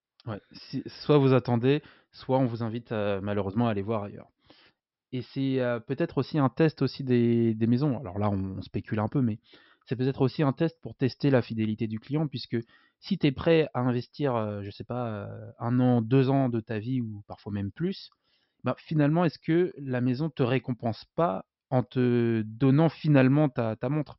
Ouais. soit vous attendez, soit on vous invite euh, malheureusement à aller voir ailleurs. Et c'est euh, peut-être aussi un test aussi des, des maisons. Alors là, on, on spécule un peu, mais c'est peut-être aussi un test pour tester la fidélité du client, puisque si tu es prêt à investir, euh, je ne sais pas, euh, un an, deux ans de ta vie, ou parfois même plus, bah, finalement, est-ce que la maison te récompense pas en te donnant finalement ta, ta montre,